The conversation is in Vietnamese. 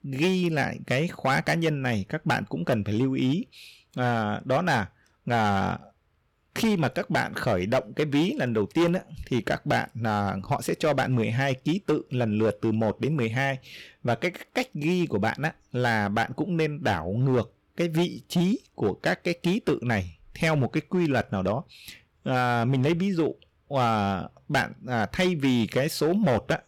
ghi lại cái khóa cá nhân này các bạn cũng cần phải lưu ý uh, đó là uh, khi mà các bạn khởi động cái ví lần đầu tiên á, thì các bạn à, họ sẽ cho bạn 12 ký tự lần lượt từ 1 đến 12 và cái, cái cách ghi của bạn á, là bạn cũng nên đảo ngược cái vị trí của các cái ký tự này theo một cái quy luật nào đó. À, mình lấy ví dụ à, bạn à, thay vì cái số 1 á,